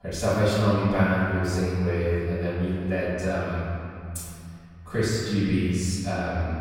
had a Salvation Army band we were singing with, and then we led um, Chris Duby's um,